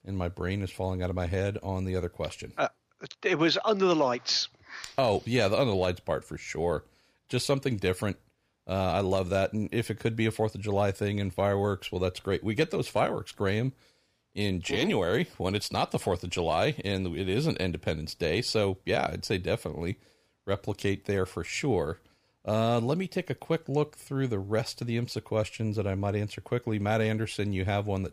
and my brain is falling out of my head on the other question uh, it was under the lights oh yeah the under the lights part for sure just something different. Uh, I love that. And if it could be a 4th of July thing and fireworks, well, that's great. We get those fireworks, Graham, in January when it's not the 4th of July and it isn't Independence Day. So, yeah, I'd say definitely replicate there for sure. Uh, let me take a quick look through the rest of the IMSA questions that I might answer quickly. Matt Anderson, you have one